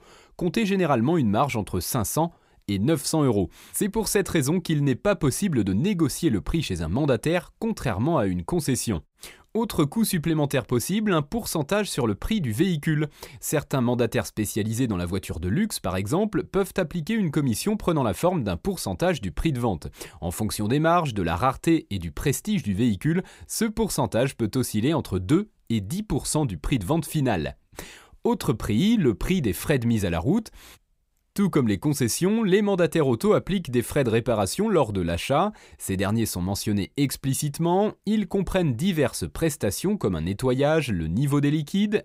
comptez généralement une marge entre 500 et 900 euros. C'est pour cette raison qu'il n'est pas possible de négocier le prix chez un mandataire contrairement à une concession. Autre coût supplémentaire possible, un pourcentage sur le prix du véhicule. Certains mandataires spécialisés dans la voiture de luxe, par exemple, peuvent appliquer une commission prenant la forme d'un pourcentage du prix de vente. En fonction des marges, de la rareté et du prestige du véhicule, ce pourcentage peut osciller entre 2 et 10 du prix de vente final. Autre prix, le prix des frais de mise à la route. Tout comme les concessions, les mandataires auto appliquent des frais de réparation lors de l'achat. Ces derniers sont mentionnés explicitement. Ils comprennent diverses prestations comme un nettoyage, le niveau des liquides,